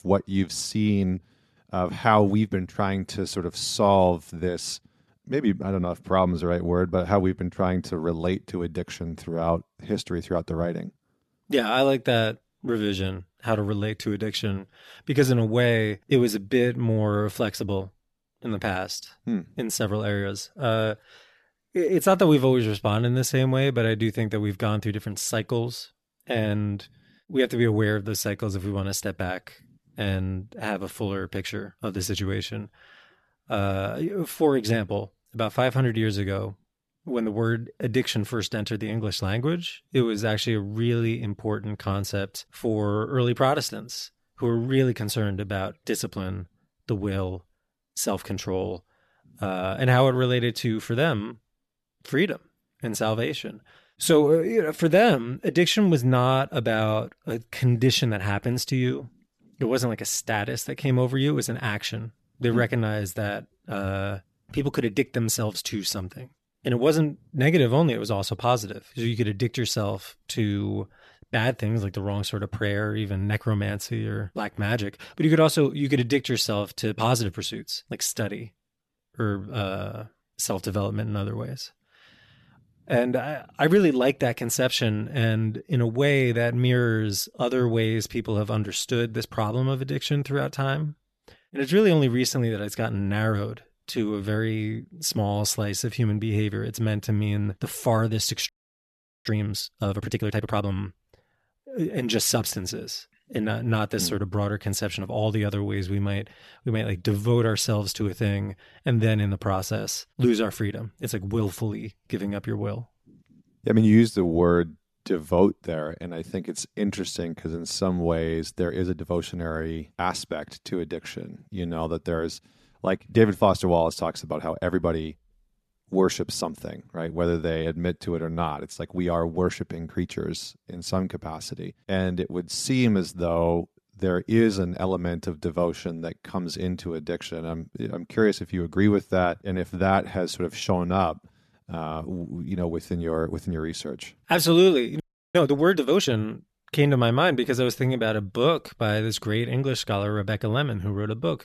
what you've seen, of how we've been trying to sort of solve this. Maybe I don't know if "problem" is the right word, but how we've been trying to relate to addiction throughout history, throughout the writing. Yeah, I like that revision, how to relate to addiction, because in a way it was a bit more flexible in the past hmm. in several areas. Uh, it's not that we've always responded in the same way, but I do think that we've gone through different cycles and we have to be aware of those cycles if we want to step back and have a fuller picture of the situation. Uh, for example, about 500 years ago, when the word addiction first entered the English language, it was actually a really important concept for early Protestants who were really concerned about discipline, the will, self control, uh, and how it related to, for them, freedom and salvation. So uh, you know, for them, addiction was not about a condition that happens to you. It wasn't like a status that came over you, it was an action. They recognized mm-hmm. that uh, people could addict themselves to something. And it wasn't negative only; it was also positive. So you could addict yourself to bad things like the wrong sort of prayer, even necromancy or black magic. But you could also you could addict yourself to positive pursuits like study or uh, self development in other ways. And I, I really like that conception, and in a way that mirrors other ways people have understood this problem of addiction throughout time. And it's really only recently that it's gotten narrowed to a very small slice of human behavior, it's meant to mean the farthest extremes of a particular type of problem and just substances and not, not this mm-hmm. sort of broader conception of all the other ways we might, we might like devote ourselves to a thing and then in the process lose our freedom. It's like willfully giving up your will. I mean, you use the word devote there and I think it's interesting because in some ways there is a devotionary aspect to addiction, you know, that there's, like David Foster Wallace talks about how everybody worships something, right? Whether they admit to it or not, it's like we are worshiping creatures in some capacity. And it would seem as though there is an element of devotion that comes into addiction. I'm I'm curious if you agree with that, and if that has sort of shown up, uh, you know, within your within your research. Absolutely, you know, The word devotion came to my mind because I was thinking about a book by this great English scholar Rebecca Lemon, who wrote a book.